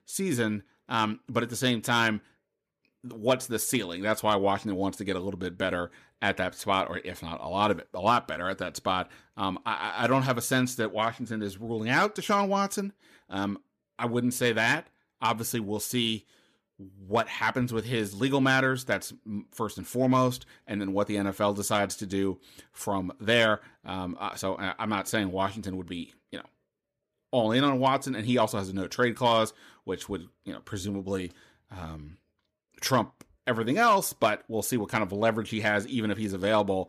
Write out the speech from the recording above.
season. Um, but at the same time what's the ceiling that's why washington wants to get a little bit better at that spot or if not a lot of it a lot better at that spot um, I, I don't have a sense that washington is ruling out deshaun watson um, i wouldn't say that obviously we'll see what happens with his legal matters that's first and foremost and then what the nfl decides to do from there um, uh, so I, i'm not saying washington would be you know all in on watson and he also has a no trade clause which would you know presumably um, trump everything else but we'll see what kind of leverage he has even if he's available